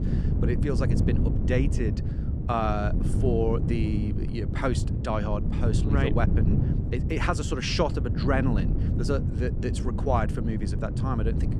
but it feels like it's been updated. Uh, for the you know, post Die Hard, post lethal right. weapon, it, it has a sort of shot of adrenaline that's, a, that, that's required for movies of that time. I don't think it